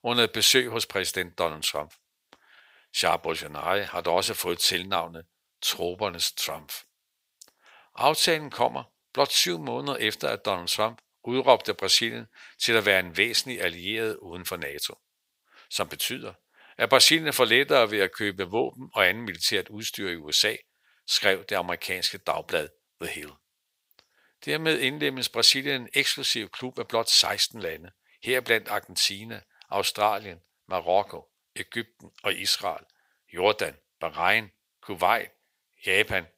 under et besøg hos præsident Donald Trump. Shah Bolsonaro har da også fået tilnavnet Tropernes Trump. Aftalen kommer blot syv måneder efter, at Donald Trump udråbte Brasilien til at være en væsentlig allieret uden for NATO. Som betyder, at Brasilien får lettere ved at købe våben og andet militært udstyr i USA, skrev det amerikanske dagblad The Hill. Dermed indlemmes Brasilien en eksklusiv klub af blot 16 lande, heriblandt Argentina, Australien, Marokko, Ægypten og Israel, Jordan, Bahrain, Kuwait, Japan,